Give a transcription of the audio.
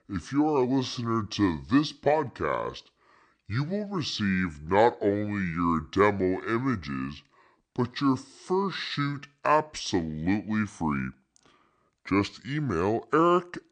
if you are a listener to this podcast you will receive not only your demo images but your first shoot absolutely free just email eric